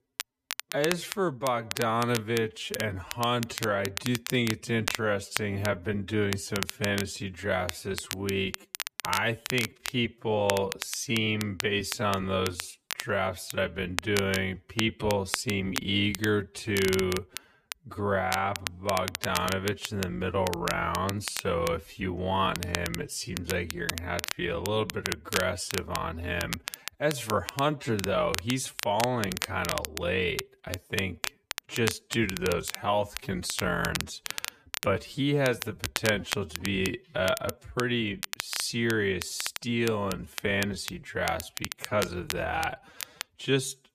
as for bogdanovich and hunter i do think it's interesting have been doing some fantasy drafts this week i think people seem based on those drafts that i've been doing people seem eager to Grab Bogdanovich in the middle round. So, if you want him, it seems like you're going to have to be a little bit aggressive on him. As for Hunter, though, he's falling kind of late, I think, just due to those health concerns. But he has the potential to be a pretty serious steal in fantasy drafts because of that. Just